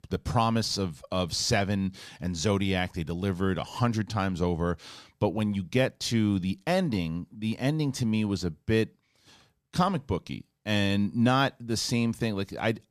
the promise of of Seven and Zodiac they delivered a hundred times over. But when you get to the ending, the ending to me was a bit comic booky and not the same thing. Like I,